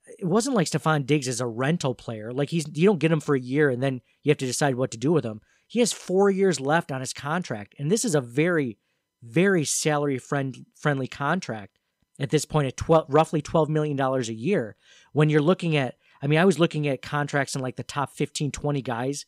it wasn't like Stefan Diggs is a rental player. Like he's you don't get him for a year and then you have to decide what to do with him. He has four years left on his contract. And this is a very, very salary friend friendly contract at this point at 12, roughly twelve million dollars a year. When you're looking at I mean, I was looking at contracts in like the top 15, 20 guys,